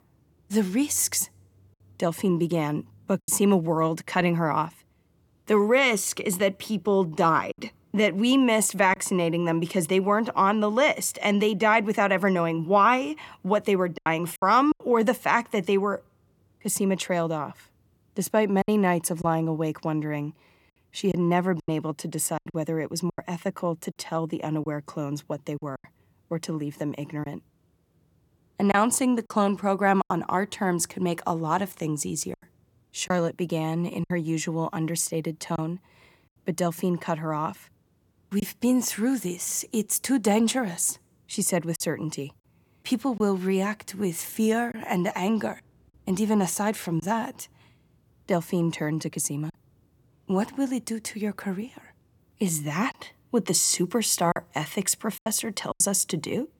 The risks Delphine began, but could seem a world cutting her off. The risk is that people died, that we missed vaccinating them because they weren't on the list, and they died without ever knowing why, what they were dying from, or the fact that they were. Cosima trailed off. Despite many nights of lying awake wondering, she had never been able to decide whether it was more ethical to tell the unaware clones what they were or to leave them ignorant. Announcing the clone program on our terms could make a lot of things easier, Charlotte began in her usual understated tone, but Delphine cut her off. We've been through this. It's too dangerous, she said with certainty. People will react with fear and anger. And even aside from that, Delphine turned to Kasima. What will it do to your career? Is that what the superstar ethics professor tells us to do?